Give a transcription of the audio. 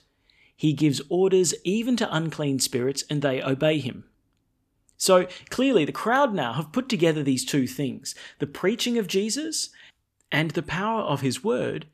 He gives orders even to unclean spirits, and they obey him. So, clearly, the crowd now have put together these two things the preaching of Jesus and the power of his word